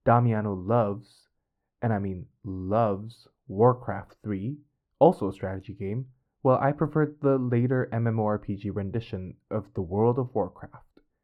Damiano loves, and I mean loves, Warcraft 3, also a strategy game, while well, I preferred the later MMORPG rendition of the World of Warcraft.